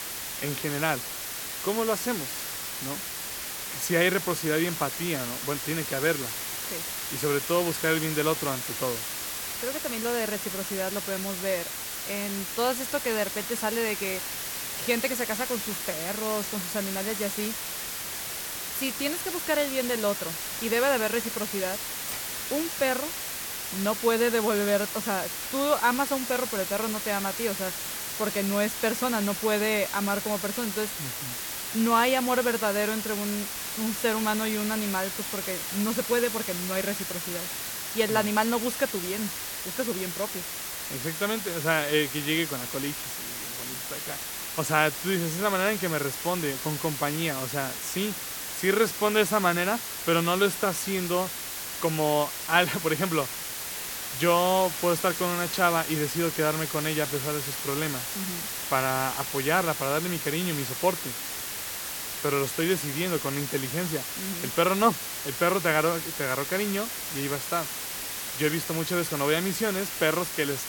en general. ¿Cómo lo hacemos? ¿no? Que si hay reciprocidad y empatía, ¿no? bueno tiene que haberla. Sí. Y sobre todo, buscar el bien del otro ante todo. Creo que también lo de reciprocidad lo podemos ver en todo esto que de repente sale de que gente que se casa con sus perros, con sus animales y así. Si tienes que buscar el bien del otro y debe de haber reciprocidad, un perro no puede devolver, o sea, tú amas a un perro, pero el perro no te ama a ti, o sea, porque no es persona, no puede amar como persona. Entonces, uh-huh. no hay amor verdadero entre un, un ser humano y un animal, pues porque no se puede porque no hay reciprocidad. Y el no. animal no busca tu bien, busca su bien propio. Exactamente, o sea, eh, que llegue con la colita así, bien bonito acá. O sea, tú dices, esa es la manera en que me responde, con compañía, o sea, sí. Sí responde de esa manera, pero no lo está haciendo como, al, por ejemplo, yo puedo estar con una chava y decido quedarme con ella a pesar de sus problemas, uh-huh. para apoyarla, para darle mi cariño, mi soporte. Pero lo estoy decidiendo con inteligencia. Uh-huh. El perro no, el perro te agarró, te agarró cariño y ahí va a estar. Yo he visto muchas veces cuando voy a misiones, perros que les,